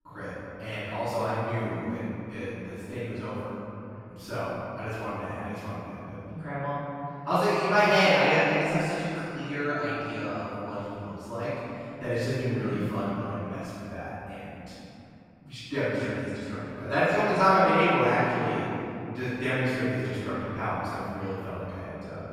crit, and also I knew that the this thing was over, so I just wanted to. I just wanted to end it. Incredible. Also in my head, I I just have such a clear idea of what he looks like that it's just been really mm-hmm. fun to like mess with that and demonstrate his destructive. Power. That's the only time I've been able to actually just demonstrate his destructive power. So I really felt like I had to